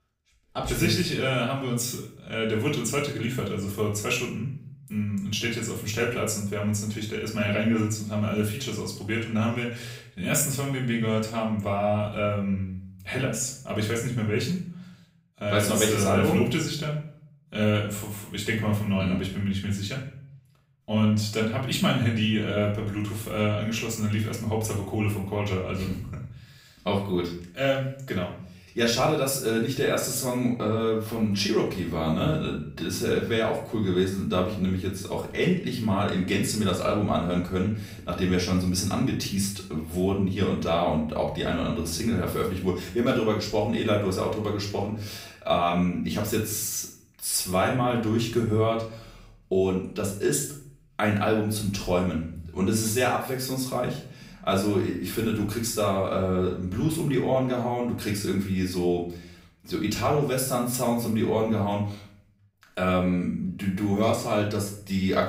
abspielst? Tatsächlich äh, haben wir uns, äh, der wurde uns heute geliefert, also vor zwei Stunden mh, und steht jetzt auf dem Stellplatz und wir haben uns natürlich da erstmal reingesetzt und haben alle Features ausprobiert und dann haben wir den ersten Song, den wir gehört haben, war ähm, Hella's, aber ich weiß nicht mehr welchen. Weißt jetzt, du noch welches äh, Album? Lobte sich da. Äh, ich denke mal vom neuen, mhm. aber ich bin mir nicht mehr sicher. Und dann habe ich mein Handy äh, per Bluetooth äh, angeschlossen und dann lief erstmal hauptsache Kohle von Also Auch gut. Äh, genau. Ja, schade, dass äh, nicht der erste Song äh, von Cherokee war. Ne, Das wäre ja auch cool gewesen. Da habe ich nämlich jetzt auch endlich mal in Gänze mir das Album anhören können, nachdem wir schon so ein bisschen angeteased wurden hier und da und auch die ein oder andere Single veröffentlicht wurde. Wir haben ja drüber gesprochen, Ela, du hast ja auch drüber gesprochen. Ähm, ich habe es jetzt... Zweimal durchgehört und das ist ein Album zum Träumen. Und es ist sehr abwechslungsreich. Also, ich finde, du kriegst da äh, Blues um die Ohren gehauen, du kriegst irgendwie so, so Italo-Western-Sounds um die Ohren gehauen. Ähm, du, du hörst halt, dass die